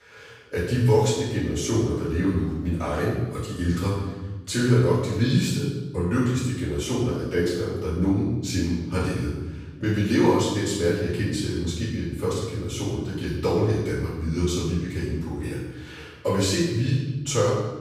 at de voksne generationer, der lever nu, min egen og de ældre, tilhører nok de rigeste og lykkeligste generationer af danskere, der nogensinde har levet. Men vi lever også i den smertefulde erkendelse at vi måske bliver den første generation, der giver dårligere Danmark videre, som vi kan ind på her. Og hvis ikke vi tør